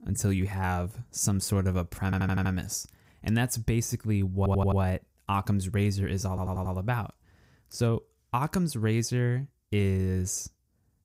until you have some sort of a premise. And that's basically what Occam's Razor is all about. So, Occam's Razor is